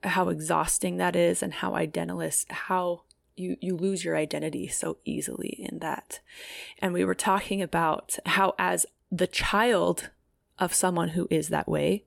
how exhausting that is and how identical, how you you lose your identity so easily in that. And we were talking about how as the child of someone who is that way,